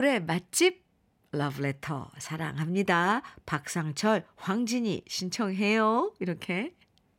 맛집 러브레터 사랑합니다 박상철 황진이 신청해요 이렇게